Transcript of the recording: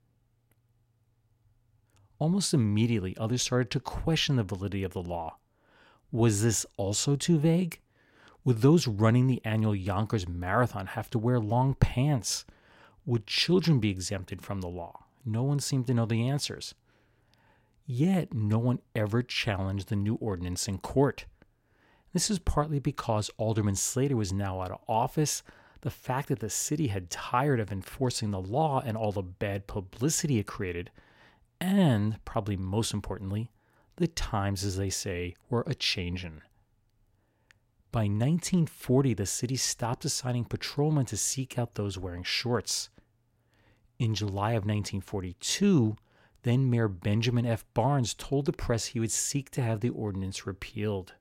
Almost immediately, others started to question the validity of the law. Was this also too vague? Would those running the annual Yonkers marathon have to wear long pants? would children be exempted from the law no one seemed to know the answers yet no one ever challenged the new ordinance in court. this was partly because alderman slater was now out of office the fact that the city had tired of enforcing the law and all the bad publicity it created and probably most importantly the times as they say were a changin. By 1940, the city stopped assigning patrolmen to seek out those wearing shorts. In July of 1942, then Mayor Benjamin F. Barnes told the press he would seek to have the ordinance repealed.